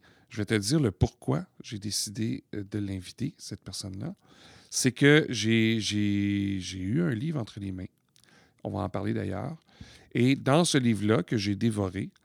je vais te dire le pourquoi j'ai décidé de l'inviter, cette personne-là. C'est que j'ai, j'ai, j'ai eu un livre entre les mains. On va en parler d'ailleurs. Et dans ce livre-là que j'ai dévoré